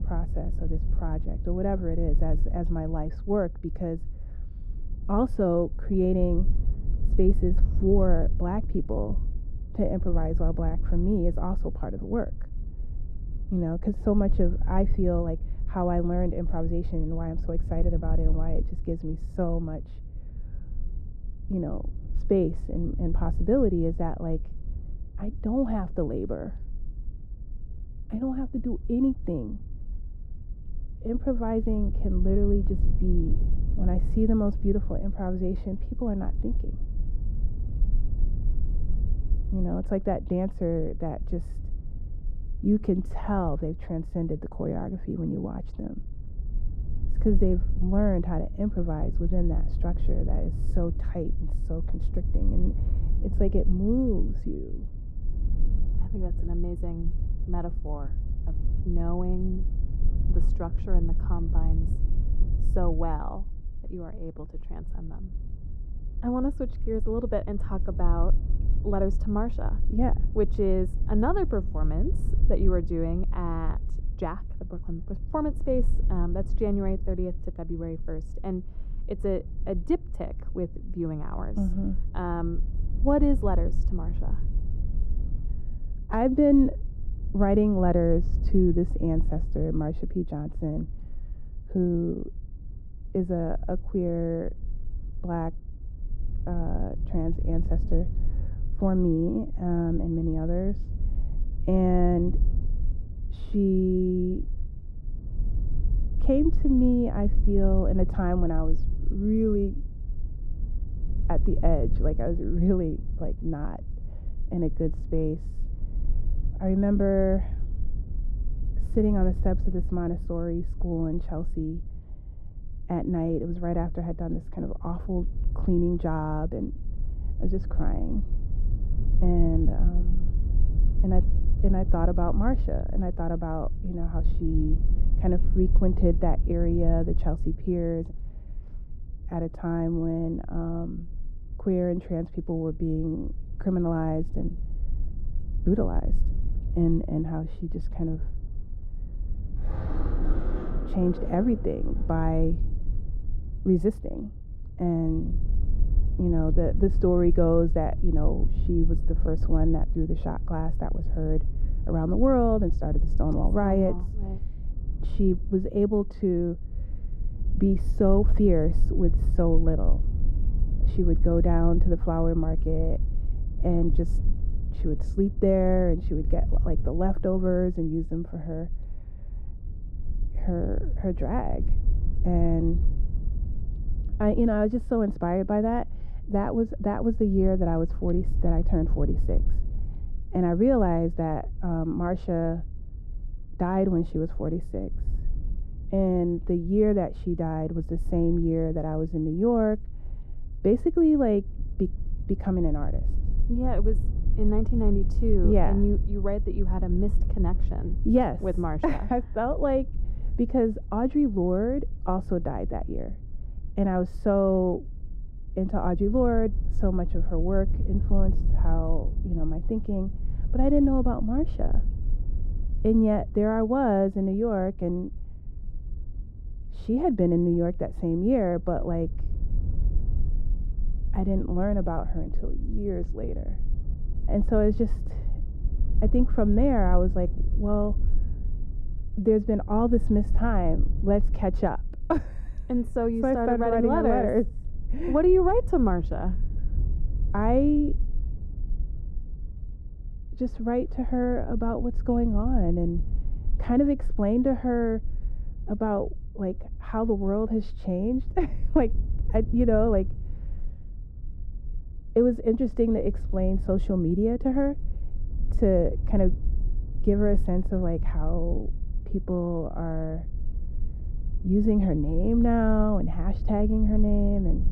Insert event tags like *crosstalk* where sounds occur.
process or this project or whatever it is as, as my life's work because also creating, Spaces for black people to improvise while black for me is also part of the work. You know, because so much of I feel like how I learned improvisation and why I'm so excited about it and why it just gives me so much, you know, space and, and possibility is that like I don't have to labor, I don't have to do anything. Improvising can literally just be when I see the most beautiful improvisation, people are not thinking you know it's like that dancer that just you can tell they've transcended the choreography when you watch them it's cuz they've learned how to improvise within that structure that is so tight and so constricting and it's like it moves you i think that's an amazing metaphor of knowing the structure and the combines so well that you are able to transcend them i want to switch gears a little bit and talk about Letters to Marsha, yeah. which is another performance that you are doing at Jack, the Brooklyn Performance Space. Um, that's January 30th to February 1st. And it's a, a diptych with viewing hours. Mm-hmm. Um, what is Letters to Marsha? I've been writing letters to this ancestor, Marsha P. Johnson, who is a, a queer, black, uh, trans ancestor for me um, and many others and she came to me i feel in a time when i was really at the edge like i was really like not in a good space i remember sitting on the steps of this montessori school in chelsea at night it was right after i had done this kind of awful cleaning job and i was just crying and um, and I, and I thought about Marcia, and I thought about, you know, how she kind of frequented that area, the Chelsea Piers, at a time when um, queer and trans people were being criminalized and brutalized and and how she just kind of changed everything by resisting and you know the the story goes that you know she was the first one that threw the shot glass that was heard around the world and started the Stonewall, Stonewall riots right. she was able to be so fierce with so little she would go down to the flower market and just she would sleep there and she would get like the leftovers and use them for her her her drag and I, you know, I was just so inspired by that. That was, that was the year that I was 40, that I turned 46. And I realized that um, Marsha died when she was 46. And the year that she died was the same year that I was in New York, basically like be, becoming an artist. Yeah. It was in 1992. Yeah. And you, you write that you had a missed connection. Yes. With Marsha. *laughs* I felt like, because Audrey Lorde also died that year. And I was so into Audrey Lorde, so much of her work influenced how, you know, my thinking, but I didn't know about Marsha. And yet there I was in New York, and she had been in New York that same year, but like I didn't learn about her until years later. And so it's just, I think from there I was like, well, there's been all this missed time, let's catch up. *laughs* and so you so started, started writing, writing letters. letters what do you write to marsha i just write to her about what's going on and kind of explain to her about like how the world has changed *laughs* like I, you know like it was interesting to explain social media to her to kind of give her a sense of like how people are using her name now and hashtagging her name and